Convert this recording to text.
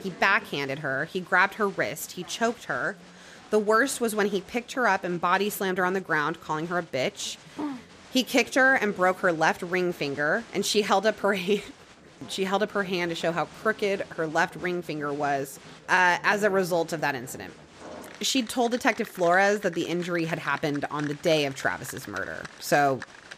he backhanded her, he grabbed her wrist, he choked her. The worst was when he picked her up and body slammed her on the ground calling her a bitch. Oh. He kicked her and broke her left ring finger and she held up her hand. she held up her hand to show how crooked her left ring finger was uh, as a result of that incident. She told Detective Flores that the injury had happened on the day of Travis's murder, so